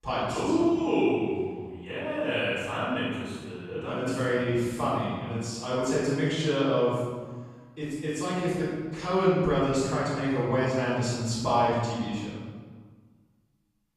pipes. Oh, and so on. yes, I'm interested. I'm and it's listening. very funny, and it's I would say it's a mixture of. It's it's like if the Cohen brothers tried to make a Wes Anderson spy TV show.